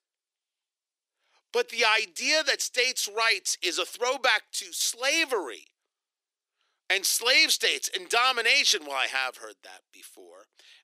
But the idea that states' rights is a throwback to slavery and slave states and domination. Well, I have heard that before,